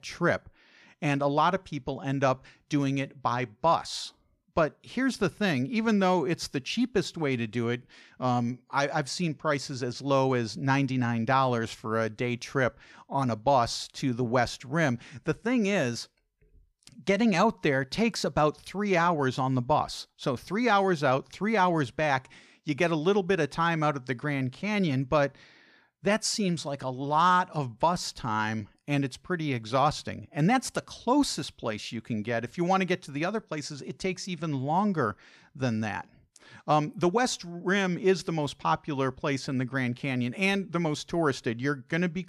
trip, and a lot of people end up doing it by bus. But here's the thing, even though it's the cheapest way to do it, um, I, I've seen prices as low as $99 for a day trip on a bus to the West Rim. The thing is, getting out there takes about three hours on the bus. So, three hours out, three hours back, you get a little bit of time out of the Grand Canyon, but. That seems like a lot of bus time and it's pretty exhausting. And that's the closest place you can get. If you want to get to the other places, it takes even longer than that. Um, the West Rim is the most popular place in the Grand Canyon and the most touristed. You're going to be